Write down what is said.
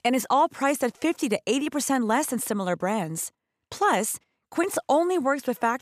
And is all priced at fifty to eighty percent less than similar brands. Plus, Quince only works with